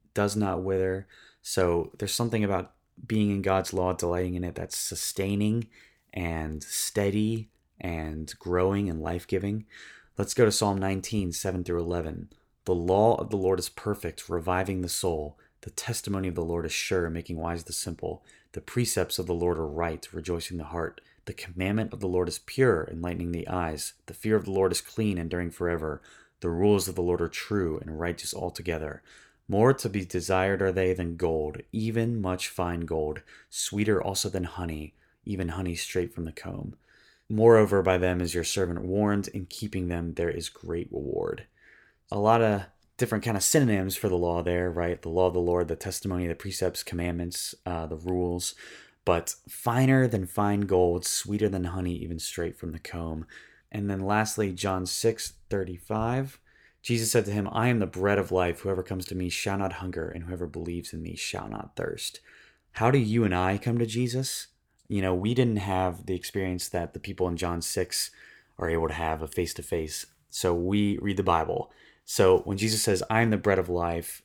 does not wither. So, there's something about being in God's law, delighting in it, that's sustaining and steady. And growing and life giving? Let's go to Psalm 19, 7 through 11. The law of the Lord is perfect, reviving the soul. The testimony of the Lord is sure, making wise the simple. The precepts of the Lord are right, rejoicing the heart. The commandment of the Lord is pure, enlightening the eyes. The fear of the Lord is clean, enduring forever. The rules of the Lord are true and righteous altogether. More to be desired are they than gold, even much fine gold. Sweeter also than honey, even honey straight from the comb. Moreover, by them is your servant warned, in keeping them there is great reward. A lot of different kind of synonyms for the law there, right? The law of the Lord, the testimony, the precepts, commandments, uh, the rules. But finer than fine gold, sweeter than honey, even straight from the comb. And then lastly, John six thirty five. Jesus said to him, I am the bread of life. Whoever comes to me shall not hunger, and whoever believes in me shall not thirst. How do you and I come to Jesus? You know, we didn't have the experience that the people in John 6 are able to have a face to face. So we read the Bible. So when Jesus says, I am the bread of life,